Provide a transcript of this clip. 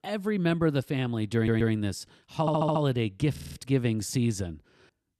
every member of the family during this holiday gift giving season.